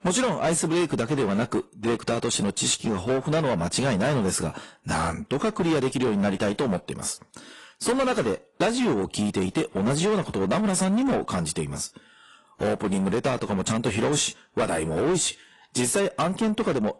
もちろんアイスブレイクだけではなくディレクターとしての知識が豊富なのは間違いないのですがなんとかクリアできるようになりたいと思っていますそんな中でラジオを聴いていて同じようなことを名村さんにも感じていますオープニングレターとかもちゃんと拾うし話題も多いし実際案件とかでも